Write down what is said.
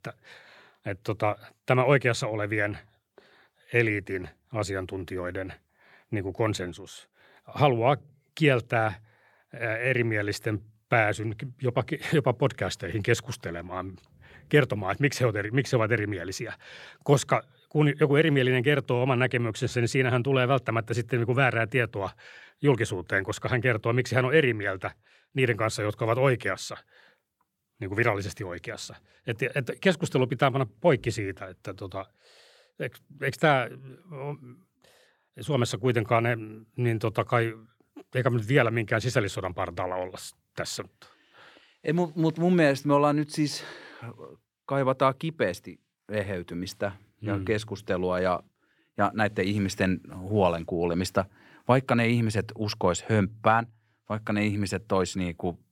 että tota, tämä oikeassa olevien eliitin asiantuntijoiden niin kuin konsensus haluaa kieltää ää, erimielisten pääsyn jopa, jopa podcasteihin keskustelemaan, kertomaan, että miksi he, on, miksi he ovat erimielisiä. Koska kun joku erimielinen kertoo oman näkemyksensä, niin siinähän tulee välttämättä sitten niinku väärää tietoa julkisuuteen, koska hän kertoo, miksi hän on eri mieltä niiden kanssa, jotka ovat oikeassa, niin kuin virallisesti oikeassa. Et, et keskustelu pitää panna poikki siitä, että tota, eikö, eikö tämä Suomessa kuitenkaan, ne, niin tota, kai, eikä nyt vielä minkään sisällissodan partaalla olla – tässä. Ei, mutta. Ei, mun mielestä me ollaan nyt siis, kaivataan kipeästi eheytymistä ja mm. keskustelua ja, ja, näiden ihmisten huolen kuulemista. Vaikka ne ihmiset uskois hömppään, vaikka ne ihmiset tois niin kuin